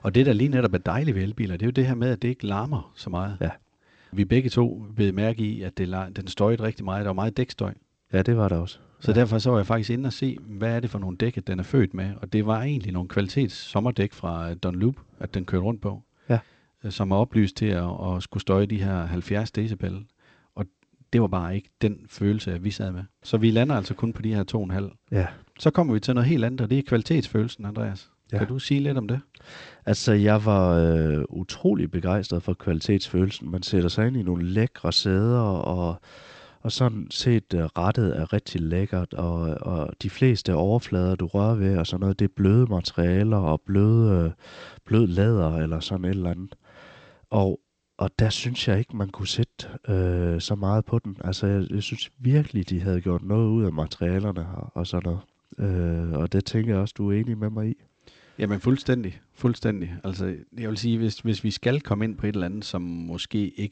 Og det der lige netop er dejligt ved elbiler, det er jo det her med, at det ikke larmer så meget. Ja. Vi begge to ved mærke i, at det, den støjte rigtig meget. Der var meget dækstøj. Ja, det var der også. Så ja. derfor så var jeg faktisk inde og se, hvad er det for nogle dæk, at den er født med. Og det var egentlig nogle kvalitets sommerdæk fra Dunlup, at den kørte rundt på. Ja. Som er oplyst til at, at skulle støje de her 70 decibel det var bare ikke den følelse, vi sad med. Så vi lander altså kun på de her 2,5. Ja. Så kommer vi til noget helt andet, og det er kvalitetsfølelsen, Andreas. Kan ja. du sige lidt om det? Altså, jeg var øh, utrolig begejstret for kvalitetsfølelsen. Man sætter sig ind i nogle lækre sæder, og, og sådan set rettet er rigtig lækkert, og, og de fleste overflader, du rører ved, og sådan noget, det er bløde materialer, og bløde blød lader, eller sådan et eller andet. Og, og der synes jeg ikke, man kunne sætte øh, så meget på den Altså jeg synes virkelig, de havde gjort noget ud af materialerne og sådan noget. Øh, og det tænker jeg også, du er enig med mig i. Jamen fuldstændig, fuldstændig. Altså jeg vil sige, hvis, hvis vi skal komme ind på et eller andet, som måske